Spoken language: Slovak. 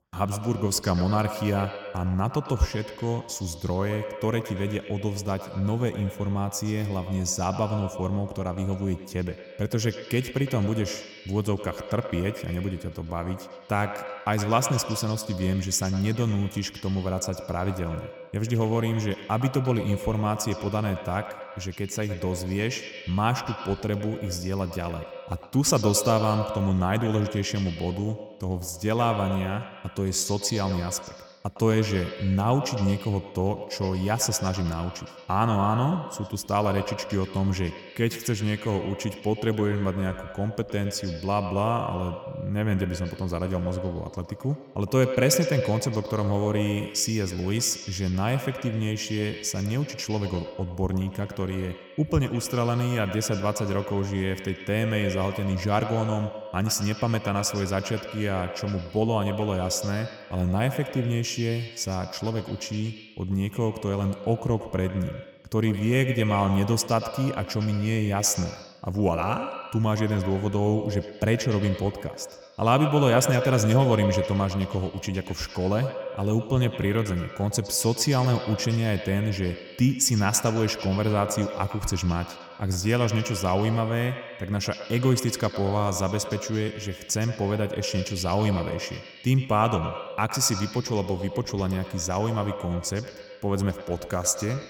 Habsburgovská monarchia, a na toto všetko sú zdroje, ktoré ti vedia odovzdať nové informácie hlavne zábavnou formou, ktorá vyhovuje tebe. Pretože keď pritom budeš v úvodzovkách trpieť a nebude ťa to baviť, tak aj z vlastnej skúsenosti viem, že sa nedonútiš k tomu vrácať pravidelne. Ja vždy hovorím, že aby to boli informácie podané tak, že keď sa ich dozvieš, máš tú potrebu ich vzdielať ďalej. A tu sa dostávam k tomu najdôležitejšiemu bodu toho vzdelávania a to je sociálny aspekt a to je, že naučiť niekoho to, čo ja sa snažím naučiť. Áno, áno, sú tu stále rečičky o tom, že keď chceš niekoho učiť, potrebuješ mať nejakú kompetenciu, bla bla, ale neviem, kde by som potom zaradil mozgovú atletiku. Ale to je presne ten koncept, o ktorom hovorí C.S. Lewis, že najefektívnejšie sa neučiť človek od odborníka, ktorý je Úplne ustrelený a 10-20 rokov žije v tej téme, je zahltený žargónom, ani si nepamätá na svoje začiatky a čo mu bolo a nebolo jasné, ale najefektívnejšie sa človek učí od niekoho, kto je len okrok pred ním, ktorý vie, kde mal nedostatky a čo mi nie je jasné. A voilà, tu máš jeden z dôvodov, že prečo robím podcast. Ale aby bolo jasné, ja teraz nehovorím, že to máš niekoho učiť ako v škole, ale úplne prirodzene. Koncept sociálneho učenia je ten, že ty si nastavuješ konverzáciu, akú chceš mať. Ak zdieľaš niečo zaujímavé, tak naša egoistická povaha zabezpečuje, že chcem povedať ešte niečo zaujímavejšie. Tým pádom, ak si, si vypočula alebo vypočula nejaký zaujímavý koncept, povedzme v podcaste,